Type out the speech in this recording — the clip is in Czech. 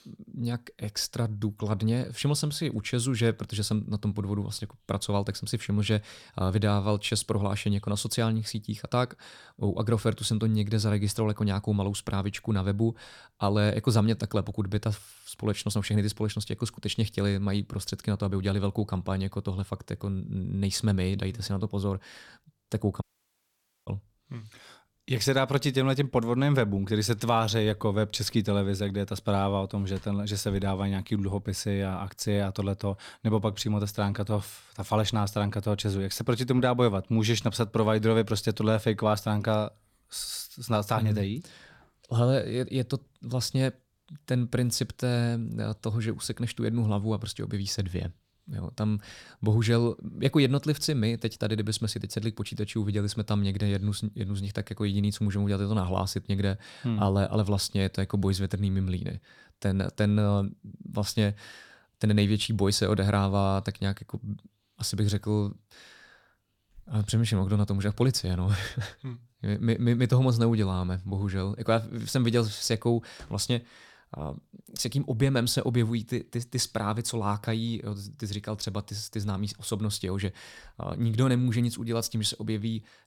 nějak extra důkladně. Všiml jsem si u Česu, že protože jsem na tom podvodu vlastně jako pracoval, tak jsem si všiml, že vydával Čes prohlášení jako na sociálních sítích a tak. U Agrofertu jsem to někde zaregistroval jako nějakou malou zprávičku na webu, ale jako za mě takhle, pokud by ta společnost, no všechny ty společnosti jako skutečně chtěly, mají prostředky na to, aby udělali velkou kampaň, jako tohle fakt jako nejsme my, dajte si na to pozor, takovou kampaň nezaregistroval. Hmm. Jak se dá proti těmhle podvodným webům, který se tváří jako web české televize, kde je ta zpráva o tom, že, tenhle, že se vydávají nějaké dluhopisy a akcie a to, nebo pak přímo ta stránka toho, ta falešná stránka toho Česu. Jak se proti tomu dá bojovat? Můžeš napsat providerovi prostě tohle je fejková stránka, snad Ale hmm. je, to vlastně ten princip té, toho, že usekneš tu jednu hlavu a prostě objeví se dvě. Jo, tam bohužel, jako jednotlivci, my teď tady, kdybychom si teď sedli k viděli jsme tam někde jednu z, jednu z nich, tak jako jediný, co můžeme udělat, je to nahlásit někde, hmm. ale ale vlastně je to jako boj s větrnými mlýny. Ten, ten vlastně ten největší boj se odehrává, tak nějak jako asi bych řekl, ale přemýšlím, kdo na to může, a policie. No. Hmm. My, my, my toho moc neuděláme, bohužel. Jako já jsem viděl s jakou vlastně. S jakým objemem se objevují ty ty, ty zprávy, co lákají, jo? ty jsi říkal třeba ty, ty známé osobnosti, jo? že nikdo nemůže nic udělat s tím, že se objeví